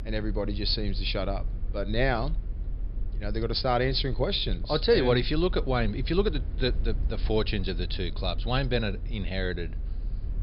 and everybody just seems to shut up but now you know, they've got to start answering questions. I'll tell you yeah. what, if you look at Wayne – if you look at the, the, the, the fortunes of the two clubs, Wayne Bennett inherited